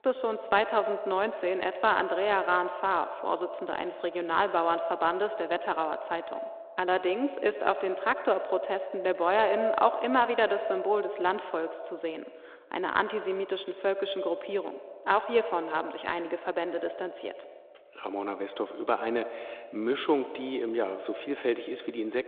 schon 2019 etwa Andrea rahn Vorsitzende eines Regionalbauernverbandes der Wetterauer Zeitung. Allerdings ist auf den Traktorprotesten der BäuerInnen auch immer wieder das Symbol des Landvolks zu sehen, einer antisemitischen völkischen Gruppierung. Auch hiervon haben sich einige Verbände distanziert. Ramona Westhoff über eine Mischung, die ja, so vielfältig ist wie die